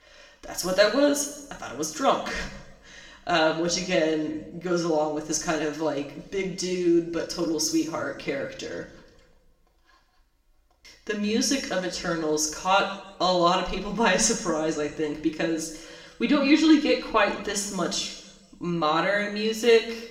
that's what that was i thought it was drunk um, which again goes along with his kind of like big dude but total sweetheart character the music of Eternals caught a lot of people by surprise, I think, because we don't usually get quite this much modern music